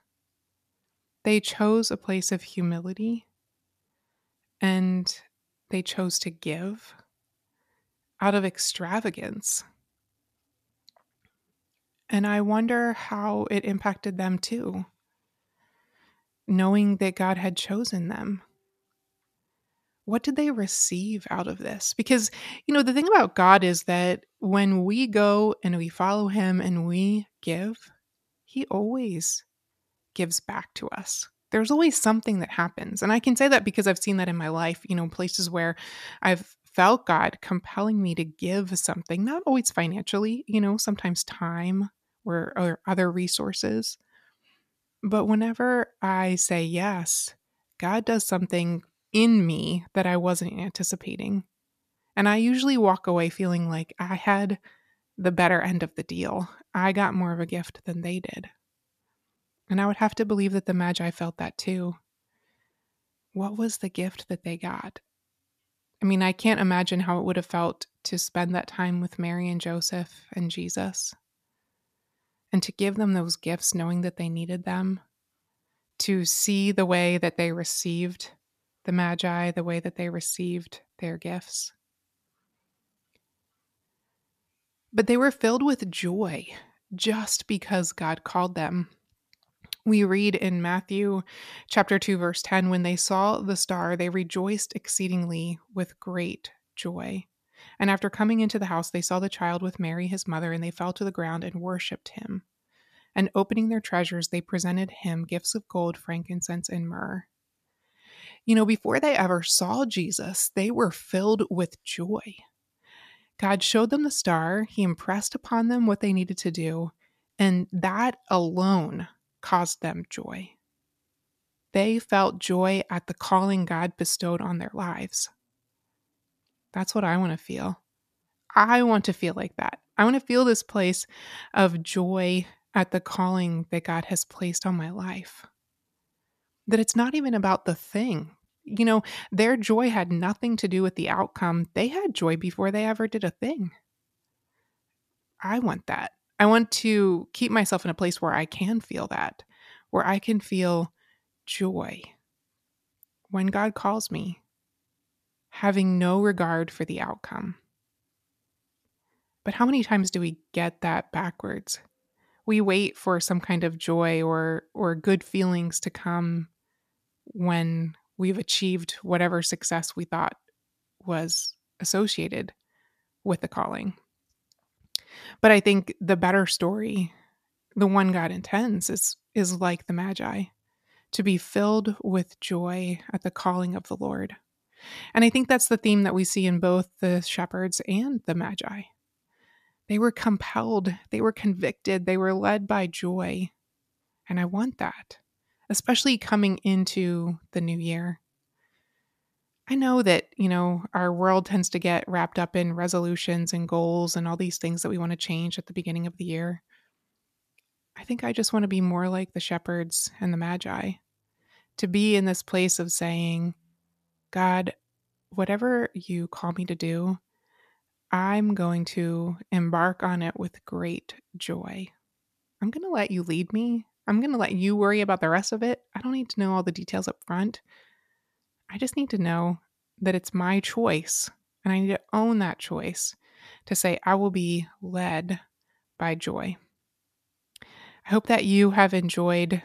They chose a place of humility and they chose to give out of extravagance. And I wonder how it impacted them too, knowing that God had chosen them. What did they receive out of this? Because, you know, the thing about God is that when we go and we follow Him and we give, He always gives back to us. There's always something that happens. And I can say that because I've seen that in my life, you know, places where I've felt God compelling me to give something, not always financially, you know, sometimes time or, or other resources. But whenever I say yes, God does something. In me, that I wasn't anticipating. And I usually walk away feeling like I had the better end of the deal. I got more of a gift than they did. And I would have to believe that the Magi felt that too. What was the gift that they got? I mean, I can't imagine how it would have felt to spend that time with Mary and Joseph and Jesus and to give them those gifts knowing that they needed them, to see the way that they received the magi the way that they received their gifts but they were filled with joy just because god called them we read in matthew chapter 2 verse 10 when they saw the star they rejoiced exceedingly with great joy and after coming into the house they saw the child with mary his mother and they fell to the ground and worshiped him and opening their treasures they presented him gifts of gold frankincense and myrrh you know, before they ever saw Jesus, they were filled with joy. God showed them the star, He impressed upon them what they needed to do, and that alone caused them joy. They felt joy at the calling God bestowed on their lives. That's what I want to feel. I want to feel like that. I want to feel this place of joy at the calling that God has placed on my life that it's not even about the thing. You know, their joy had nothing to do with the outcome. They had joy before they ever did a thing. I want that. I want to keep myself in a place where I can feel that, where I can feel joy when God calls me, having no regard for the outcome. But how many times do we get that backwards? We wait for some kind of joy or or good feelings to come when we've achieved whatever success we thought was associated with the calling. But I think the better story, the one God intends, is, is like the Magi, to be filled with joy at the calling of the Lord. And I think that's the theme that we see in both the shepherds and the Magi. They were compelled, they were convicted, they were led by joy. And I want that. Especially coming into the new year. I know that, you know, our world tends to get wrapped up in resolutions and goals and all these things that we want to change at the beginning of the year. I think I just want to be more like the shepherds and the magi, to be in this place of saying, God, whatever you call me to do, I'm going to embark on it with great joy. I'm going to let you lead me. I'm going to let you worry about the rest of it. I don't need to know all the details up front. I just need to know that it's my choice and I need to own that choice to say I will be led by joy. I hope that you have enjoyed